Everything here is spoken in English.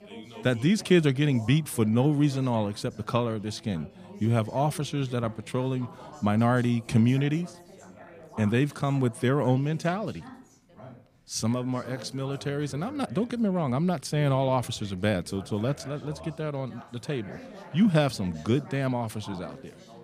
that these kids are getting beat for no reason at all except the color of their skin. You have officers that are patrolling minority communities, and they've come with their own mentality some of them are ex-militaries and i'm not don't get me wrong i'm not saying all officers are bad so, so let's, let, let's get that on the table you have some good damn officers out there